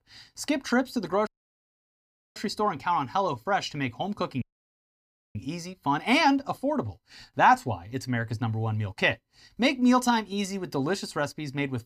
Skip trips to the grocery store and count on HelloFresh to make home cooking easy, fun, and affordable. That's why it's America's number one meal kit. Make mealtime easy with delicious recipes made with